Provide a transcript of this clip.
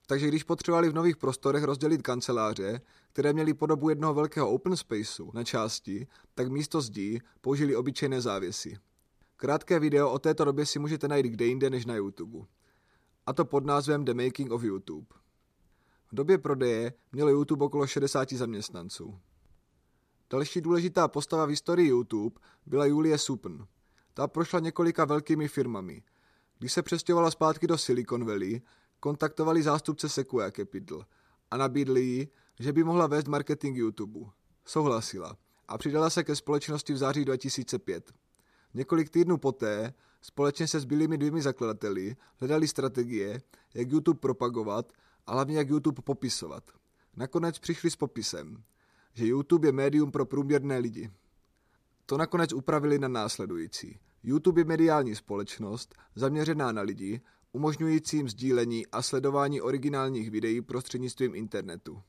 Takže když potřebovali v nových prostorech rozdělit kanceláře, které měly podobu jednoho velkého open spaceu na části, tak místo zdí použili obyčejné závěsy. Krátké video o této době si můžete najít kde jinde než na YouTube. A to pod názvem The Making of YouTube. V době prodeje mělo YouTube okolo 60 zaměstnanců. Další důležitá postava v historii YouTube byla Julie Supn, ta prošla několika velkými firmami. Když se přestěhovala zpátky do Silicon Valley, kontaktovali zástupce Sequoia Capital a nabídli jí, že by mohla vést marketing YouTube. Souhlasila a přidala se ke společnosti v září 2005. Několik týdnů poté společně se s bylými dvěmi zakladateli hledali strategie, jak YouTube propagovat a hlavně jak YouTube popisovat. Nakonec přišli s popisem, že YouTube je médium pro průměrné lidi. To nakonec upravili na následující. YouTube je mediální společnost zaměřená na lidi, umožňujícím sdílení a sledování originálních videí prostřednictvím internetu.